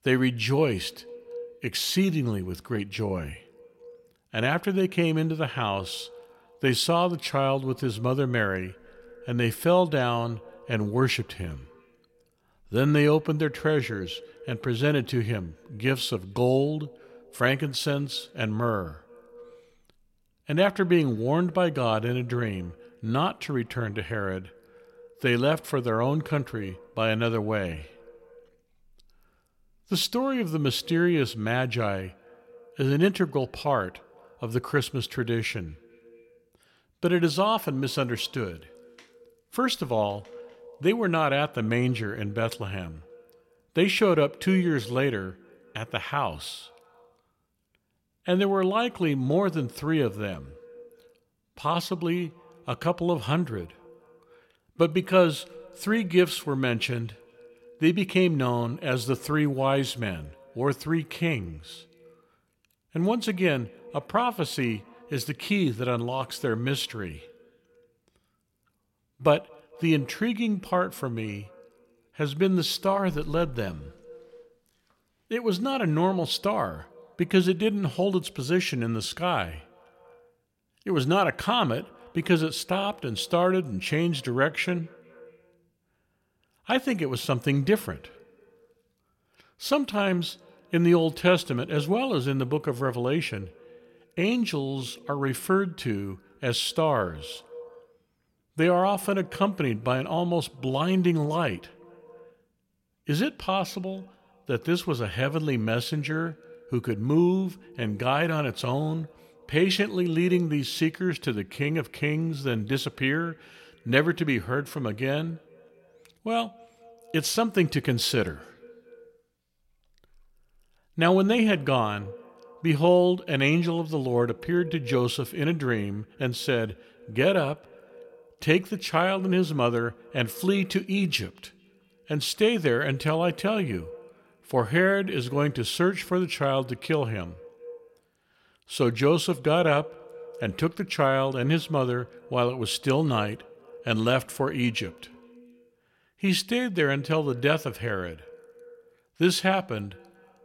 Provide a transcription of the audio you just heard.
they rejoiced exceedingly with great joy. And after they came into the house, they saw the child with his mother Mary, and they fell down and worshipped him. Then they opened their treasures and presented to him gifts of gold, frankincense, and myrrh. And after being warned by God in a dream not to return to Herod, they left for their own country by another way. The story of the mysterious Magi is an integral part of the Christmas tradition, but it is often misunderstood. First of all, they were not at the manger in Bethlehem. They showed up two years later at the house. And there were likely more than three of them, possibly a couple of hundred. But because three gifts were mentioned, they became known as the Three Wise Men or Three Kings. And once again, a prophecy is the key that unlocks their mystery. But the intriguing part for me has been the star that led them. It was not a normal star because it didn't hold its position in the sky. It was not a comet because it stopped and started and changed direction. I think it was something different. Sometimes in the Old Testament, as well as in the book of Revelation, angels are referred to as stars. They are often accompanied by an almost blinding light. Is it possible that this was a heavenly messenger who could move and guide on its own, patiently leading these seekers to the King of Kings, then disappear, never to be heard from again? Well, it's something to consider. Now, when they had gone, behold, an angel of the Lord appeared to Joseph in a dream and said, Get up. Take the child and his mother and flee to Egypt, and stay there until I tell you, for Herod is going to search for the child to kill him. So Joseph got up and took the child and his mother while it was still night, and left for Egypt. He stayed there until the death of Herod. This happened